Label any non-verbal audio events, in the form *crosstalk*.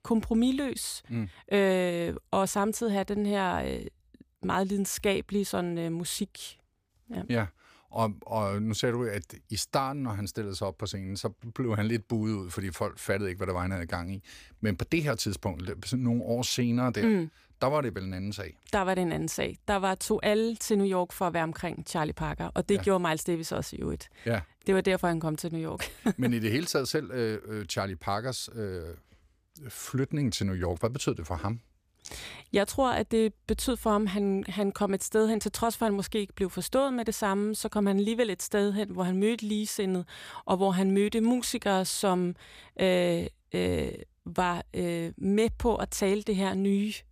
kompromilløs, mm. øh, og samtidig have den her meget lidenskabelige sådan øh, musik. Ja. Ja. Og, og nu ser du, at i starten, når han stillede sig op på scenen, så blev han lidt budet ud, fordi folk fattede ikke, hvad der var, han havde gang i. Men på det her tidspunkt, nogle år senere der, mm. der, var det vel en anden sag? Der var det en anden sag. Der var to alle til New York for at være omkring Charlie Parker, og det ja. gjorde Miles Davis også i Uit. Ja, Det var derfor, han kom til New York. *laughs* Men i det hele taget selv, Charlie Parkers flytning til New York, hvad betød det for ham? Jeg tror, at det betød for ham, at han, han kom et sted hen, til trods for, at han måske ikke blev forstået med det samme, så kom han alligevel et sted hen, hvor han mødte ligesindet, og hvor han mødte musikere, som øh, øh, var øh, med på at tale det her nye